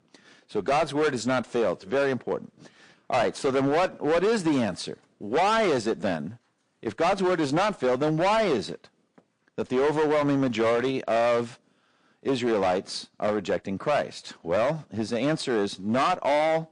So God's word has not failed. It's very important. All right. So then, what, what is the answer? Why is it then, if God's word has not failed, then why is it that the overwhelming majority of Israelites are rejecting Christ? Well, his answer is not all